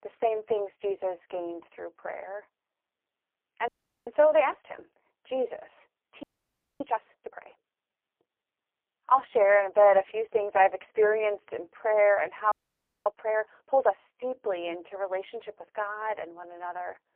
the same things Jesus gained through prayer. And so they asked him, Jesus, teach us to pray. I'll share in a bit a few things I've experienced in prayer and how prayer pulls us deeply into relationship with God and one another.